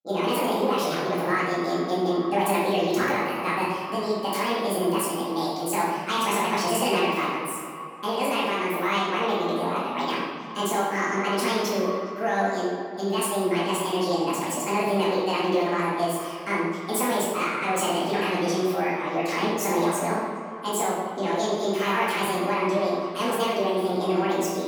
You know, and that's something that you've actually helped me with a lot in in in in the right side up leader. You talk about that about the the need that time is an investment that you make. And so I ask myself that question: Is this going to matter in five months? And if it doesn't matter in five months, then why why am I making a big deal out of it right now? And so uh, I'm, I've been trying to grow in investing my best energy in the best places. Another thing that we that I've been doing a lot of is. Um, in some ways, uh, I've always said it that if you don't have a vision for uh, your time, somebody else will. And so, you know, in in prioritizing what I'm doing, I almost never do anything in the mornings be,